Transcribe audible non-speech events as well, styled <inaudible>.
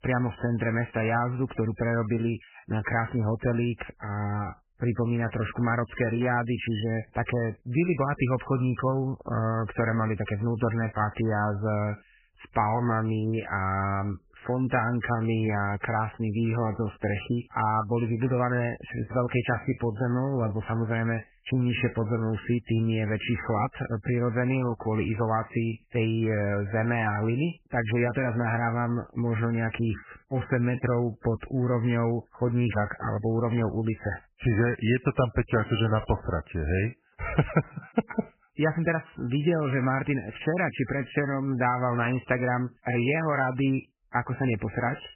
priamo v centre mesta jazdu, ktorú prerobili na krásny hotelík a pripomína trošku marocké riády, čiže také vily bohatých obchodníkov, ktoré mali také vnútorné paty s palmami a fontánkami a krásny výhľad zo strechy. A boli vybudované z veľkej časti podzemov, lebo samozrejme, čím nižšie podzemov si, tým je väčší chlad prirodzený kvôli izolácii tej zeme a hliny. Takže ja teraz nahrávam možno nejakých 8 metrov pod úrovňou chodníka alebo úrovňou ulice. Čiže je to tam, Peťo, akože na posratie, hej? <laughs> ja som teraz videl, že Martin včera či predvčerom dával na Instagram jeho rady, ako sa neposrať,